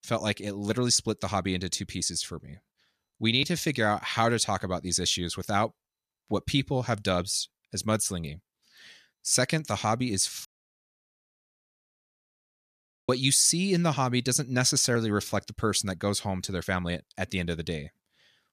Felt like it literally split the hobby into two pieces for me. We need to figure out how to talk about these issues without what people have dubbed as mudslinging. Second, the hobby is What you see in the hobby doesn't necessarily reflect the person that goes home to their family at, at the end of the day.